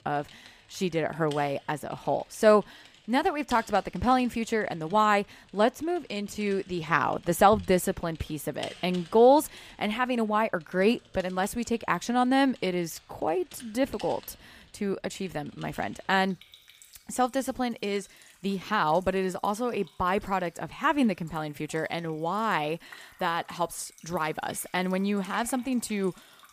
of She Did It Her Way as a whole. So, now that we've talked about the compelling future and the why, let's move into the how, the self discipline piece of it. And goals and having a why are great, but unless we take action on them, it is quite difficult to achieve them, my friend. And self discipline is the how, but it is also a byproduct of having the compelling future and why that helps drive us. And when you have something to